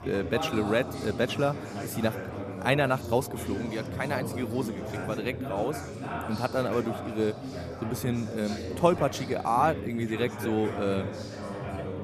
äh Bachelor ist sie nach einer Nacht rausgeflogen, die hat keine einzige Rose gekriegt, war direkt raus und hat dann aber durch ihre so ein bisschen ähm, tollpatschige Art irgendwie direkt so